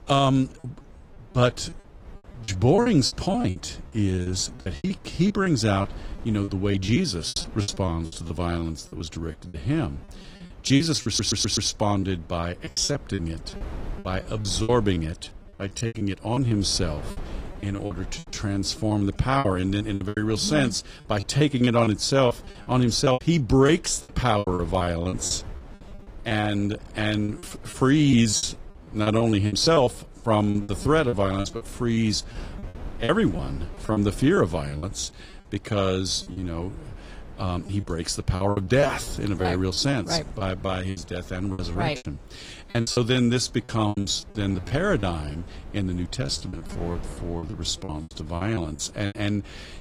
Um, but J. Boring's point is that he, he brings out, you know, the way Jesus responds to the violence that was directed to him. Mm-hmm. Jesus responded by accepting it, by absorbing it, by taking it on himself in order to transform the power. And in, in a very real mm-hmm. sense, by taking it on itself, on himself, he breaks the power of violence and, and f- frees not only himself from the threat of violence but frees everyone from the fear of violence because you know um, he breaks the power of death in a very right. real sense right. by, by his death and resurrection right. And so then this becomes then the paradigm in the New Testament for for the response to violence and and